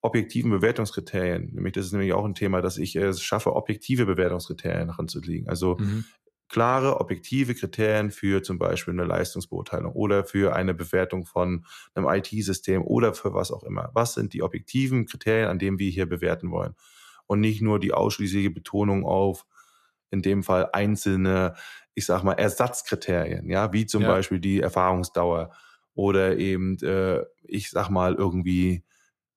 objektiven Bewertungskriterien. Nämlich, das ist nämlich auch ein Thema, dass ich es schaffe, objektive Bewertungskriterien ranzulegen. Also mhm. Klare objektive Kriterien für zum Beispiel eine Leistungsbeurteilung oder für eine Bewertung von einem IT-System oder für was auch immer. Was sind die objektiven Kriterien, an denen wir hier bewerten wollen? Und nicht nur die ausschließliche Betonung auf in dem Fall einzelne, ich sag mal, Ersatzkriterien, ja, wie zum ja. Beispiel die Erfahrungsdauer oder eben, ich sag mal, irgendwie.